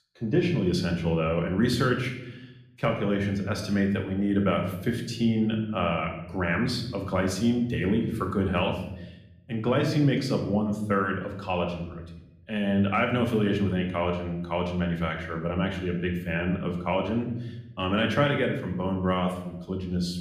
conditionally essential though and research calculations estimate that we need about 15 uh, grams of glycine daily for good health and glycine makes up one third of collagen protein and i have no affiliation with any collagen collagen manufacturer but i'm actually a big fan of collagen um, and I try to get it from bone broth, from collagenous,